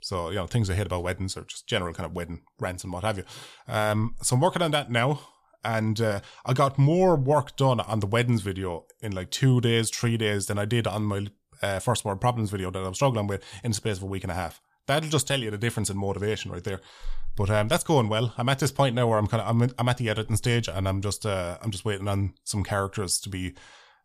So, you know, things I hate about weddings. Or just general kind of wedding rents and what have you. Um So I'm working on that now. And uh, I got more work done on the weddings video in like two days, three days. Than I did on my uh, first world problems video that I'm struggling with. In the space of a week and a half. That'll just tell you the difference in motivation right there. But, um, that's going well. I'm at this point now where I'm kind of, I'm, I'm at the editing stage and I'm just, uh, I'm just waiting on some characters to be.